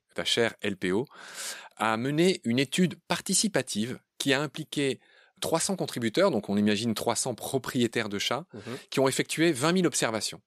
ta chère LPO a mené une étude participative qui a impliqué 300 contributeurs, donc on imagine 300 propriétaires de chats, mm-hmm. qui ont effectué 20 000 observations.